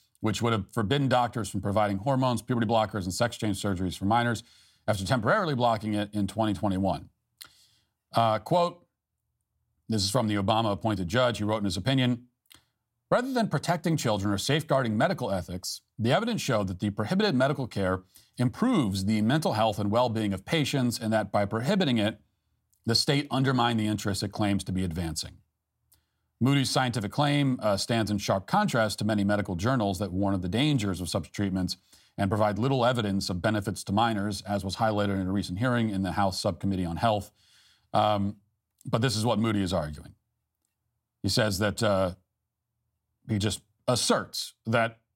which would have forbidden doctors from providing hormones, puberty blockers, and sex change surgeries for minors after temporarily blocking it in 2021. Uh, quote: This is from the Obama-appointed judge. He wrote in his opinion. Rather than protecting children or safeguarding medical ethics, the evidence showed that the prohibited medical care improves the mental health and well being of patients, and that by prohibiting it, the state undermined the interests it claims to be advancing. Moody's scientific claim uh, stands in sharp contrast to many medical journals that warn of the dangers of such treatments and provide little evidence of benefits to minors, as was highlighted in a recent hearing in the House Subcommittee on Health. Um, but this is what Moody is arguing. He says that. Uh, he just asserts that